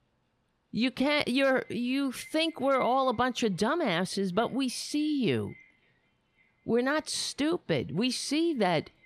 You, can't, you're, you think we're all a bunch of dumbasses, but we see you. We're not stupid. We see that